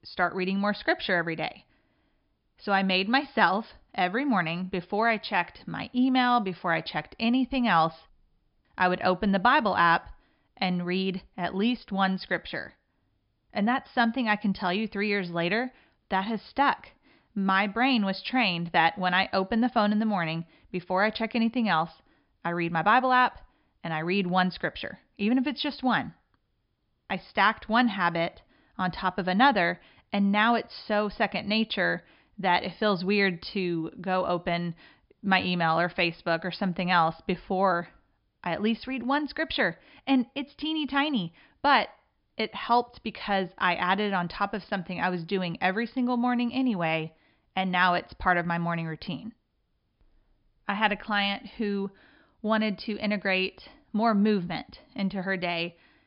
start reading more scripture every day. So, I made myself every morning before I checked my email, before I checked anything else, I would open the Bible app and read at least one scripture. And that's something I can tell you three years later that has stuck. My brain was trained that when I open the phone in the morning, before I check anything else, I read my Bible app and I read one scripture, even if it's just one. I stacked one habit on top of another, and now it's so second nature. That it feels weird to go open my email or Facebook or something else before I at least read one scripture. And it's teeny tiny, but it helped because I added it on top of something I was doing every single morning anyway, and now it's part of my morning routine. I had a client who wanted to integrate more movement into her day,